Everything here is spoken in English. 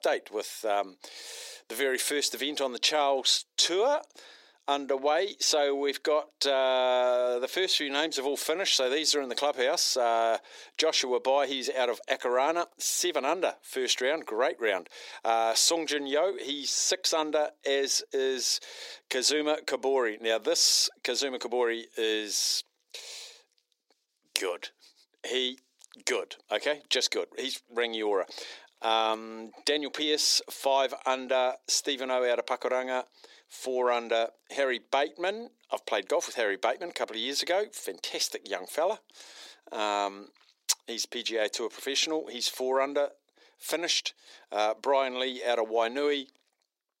with um, the very first event on the Charles Tour underway. So we've got uh, the first few names have all finished. So these are in the clubhouse. Uh, Joshua Bai, he's out of Akarana, seven under, first round, great round. Uh, Sungjin Yo, he's six under, as is Kazuma Kabori. Now, this Kazuma Kabori is. Good, he good. Okay, just good. He's ring-y-aura. Um Daniel Pierce five under. Stephen O out of Pakuranga, four under. Harry Bateman. I've played golf with Harry Bateman a couple of years ago. Fantastic young fella. Um, he's a PGA Tour professional. He's four under. Finished. Uh, Brian Lee out of Wainui. Uh,